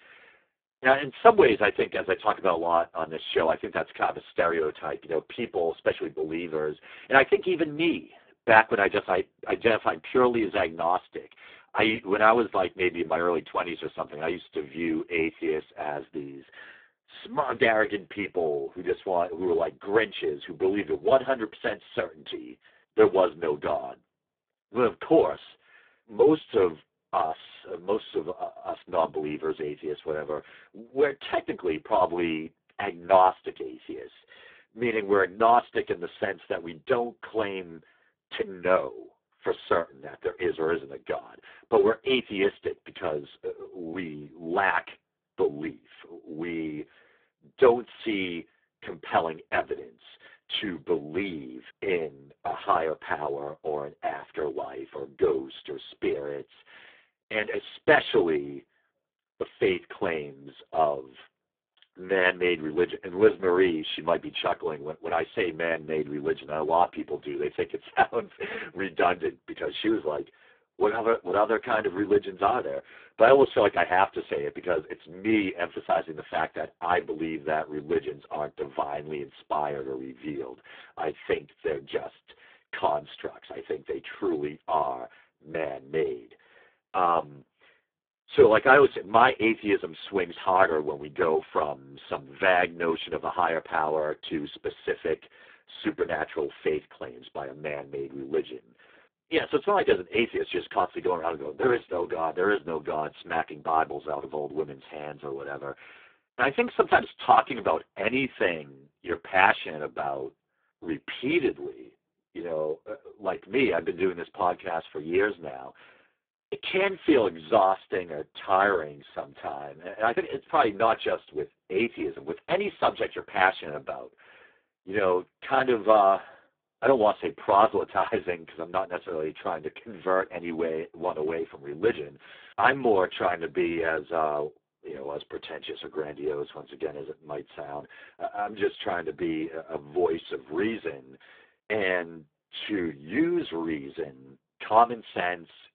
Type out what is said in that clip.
now in some ways i think as i talk about a lot on this show i think that's kind of a stereotype you know people especially believers and i think even me back when i just I identified purely as agnostic i when i was like maybe in my early 20s or something i used to view atheists as these smug arrogant people who just want who were like grinches who believed with 100% certainty there was no god well of course most of us, most of us non believers, atheists, whatever, we're technically probably agnostic atheists, meaning we're agnostic in the sense that we don't claim to know for certain that there is or isn't a God, but we're atheistic because we lack belief, we don't see compelling evidence to believe in a higher power or an afterlife or ghosts or spirits and especially the faith claims of man-made religion and liz marie she might be chuckling when when i say man-made religion and a lot of people do they think it sounds redundant because she was like what other, what other kind of religions are there? But I almost feel like I have to say it because it's me emphasizing the fact that I believe that religions aren't divinely inspired or revealed. I think they're just constructs. I think they truly are man made. Um, so, like I always say, my atheism swings harder when we go from some vague notion of a higher power to specific supernatural faith claims by a man made religion yeah, so it's not like as an atheist, you're just constantly going around going, "There is no God. there is no God smacking Bibles out of old women's hands or whatever. And I think sometimes talking about anything you're passionate about repeatedly, you know, like me, I've been doing this podcast for years now. It can feel exhausting or tiring sometime, and I think it's probably not just with atheism, with any subject you're passionate about, you know, kind of uh I don't want to say proselytizing because I'm not necessarily trying to convert anyone away from religion. I'm more trying to be as uh, you know as pretentious or grandiose. Once again, as it might sound, I'm just trying to be a voice of reason, and to use reason, common sense,